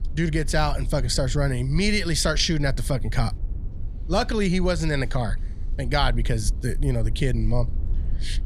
Dude gets out and fucking starts running. Immediately starts shooting at the fucking cop. Luckily he wasn't in the car. Thank god because the you know the kid and mom